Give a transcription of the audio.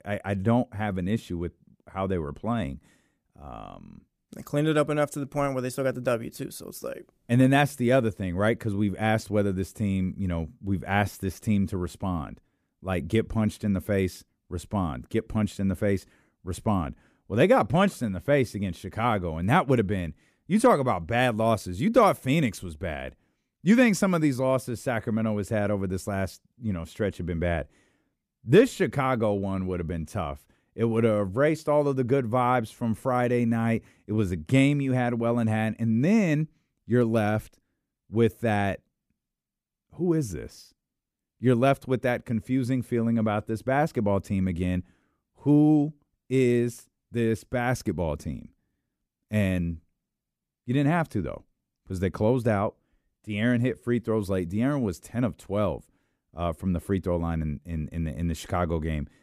I, I don't have an issue with how they were playing. They um, cleaned it up enough to the point where they still got the W two. So it's like, and then that's the other thing, right? Because we've asked whether this team, you know, we've asked this team to respond like get punched in the face respond get punched in the face respond well they got punched in the face against Chicago and that would have been you talk about bad losses you thought phoenix was bad you think some of these losses sacramento has had over this last you know stretch have been bad this chicago one would have been tough it would have erased all of the good vibes from friday night it was a game you had well in hand and then you're left with that who is this you're left with that confusing feeling about this basketball team again. Who is this basketball team? And you didn't have to though, because they closed out. De'Aaron hit free throws late. De'Aaron was ten of twelve uh, from the free throw line in in in the in the Chicago game.